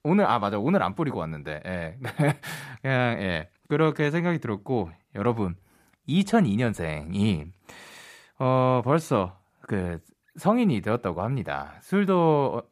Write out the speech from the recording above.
오늘, 아, 맞아. 오늘 안 뿌리고 왔는데, 예. 그냥, 예. 그렇게 생각이 들었고, 여러분. 2002년생이, 어, 벌써, 그, 성인이 되었다고 합니다. 술도,